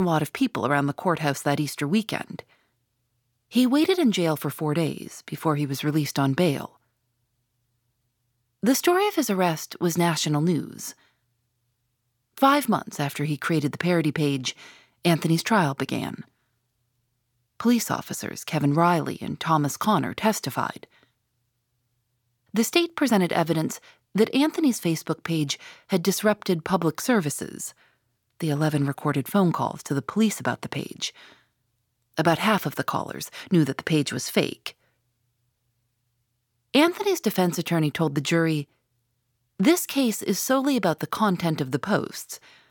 a lot of people around the courthouse that Easter weekend. He waited in jail for four days before he was released on bail. The story of his arrest was national news. Five months after he created the parody page, Anthony's trial began. Police officers Kevin Riley and Thomas Connor testified. The state presented evidence that Anthony's Facebook page had disrupted public services, the 11 recorded phone calls to the police about the page. About half of the callers knew that the page was fake. Anthony's defense attorney told the jury. This case is solely about the content of the posts.